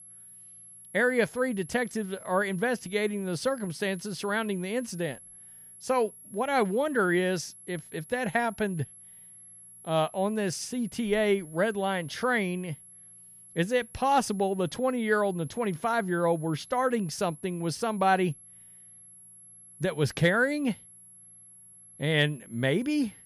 Area 3 detectives are investigating the circumstances surrounding the incident. So, what I wonder is if, if that happened uh, on this CTA red line train, is it possible the 20 year old and the 25 year old were starting something with somebody that was carrying? And maybe,